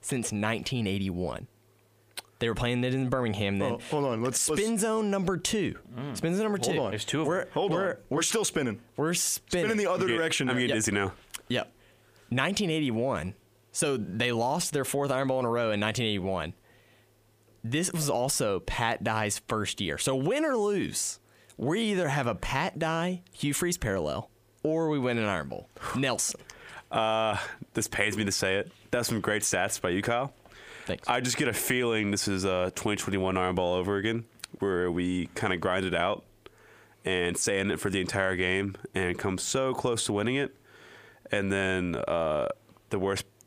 since 1981. They were playing it in Birmingham. Then uh, hold on, let's, spin, let's... Zone mm. spin zone number two. Spin zone number two. Hold on, there's two of we're, them. Hold we're, on. We're, we're still spinning. We're spinning, spinning the other get, direction. I'm getting dizzy now. Yep. 1981. So they lost their fourth iron bowl in a row in 1981. This was also Pat Dye's first year. So, win or lose, we either have a Pat Dye Hugh Freeze parallel or we win an Iron Bowl. Nelson. uh, this pains me to say it. That's some great stats by you, Kyle. Thanks. I just get a feeling this is a uh, 2021 Iron Bowl over again where we kind of grind it out and stay in it for the entire game and come so close to winning it. And then uh, the worst